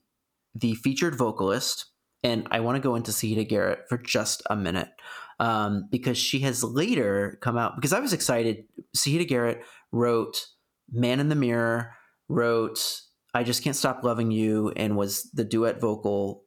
the featured vocalist. And I want to go into Sahita Garrett for just a minute. Um because she has later come out because I was excited Sahita Garrett wrote Man in the Mirror, wrote I Just Can't Stop Loving You and was the duet vocal